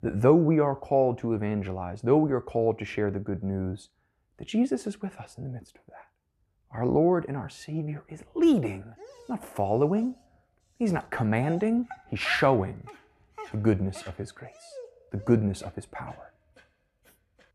That though we are called to evangelize, though we are called to share the good news, that Jesus is with us in the midst of that. Our Lord and our Savior is leading, not following. He's not commanding, He's showing the goodness of His grace, the goodness of His power.